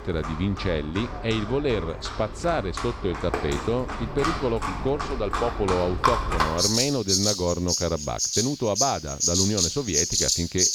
di Vincelli è il voler spazzare sotto il tappeto il pericolo corso dal popolo autoctono armeno del Nagorno-Karabakh, tenuto a bada dall'Unione Sovietica finché